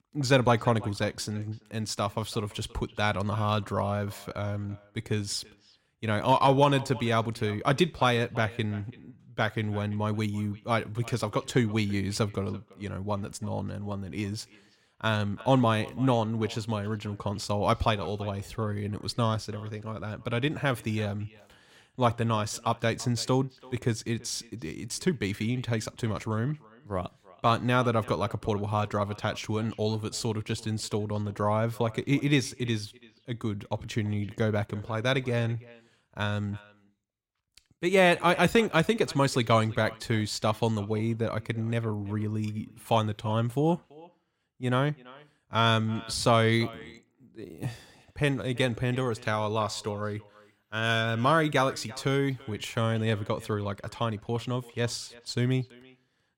Zelda: Blade Chronicles X and, and stuff, I've sort of just put that on the hard drive um, because, you know, I, I wanted to be able to. I did play it back in back in when my Wii U, I, because I've got two Wii U's, I've got a, you know, one that's non and one that is, um, on my non, which is my original console. I played it all the way through and it was nice and everything like that, but I didn't have the, um, like the nice updates installed because it's, it, it's too beefy and takes up too much room. Right. But now that I've got like a portable hard drive attached to it and all of it sort of just installed on the drive, like it, it is, it is a good opportunity to go back and play that again. Um, but yeah, I, I think I think it's mostly going back to stuff on the Wii that I could never really find the time for, you know. Um, so, the, pen, again, Pandora's Tower last story, uh, Mario Galaxy Two, which I only ever got through like a tiny portion of. Yes, sue me.